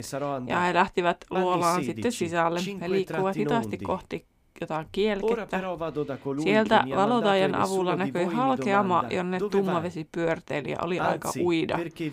Ja he lähtivät luolaan sitten sisälle. He liikkuvat hitaasti kohti jotain kielkettä. Sieltä valotajan avulla näköi halkeama, jonne tumma vesi pyörteili ja oli aika uida.